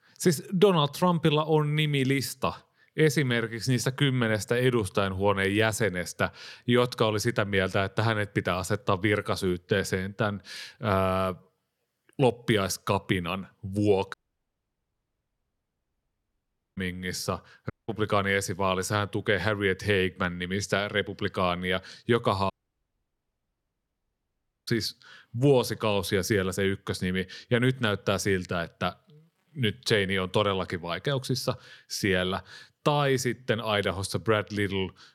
Siis Donald Trumpilla on nimilista esimerkiksi niistä kymmenestä edustajanhuoneen jäsenestä, jotka oli sitä mieltä, että hänet pitää asettaa virkasyytteeseen tämän ää, loppiaiskapinan vuoksi Wyomingissa republikaani esivaalissa hän tukee Harriet Hagman nimistä republikaania, joka haastaa siis vuosikausia siellä se ykkösnimi. Ja nyt näyttää siltä, että nyt Cheney on todellakin vaikeuksissa siellä. Tai sitten aidahossa Brad Little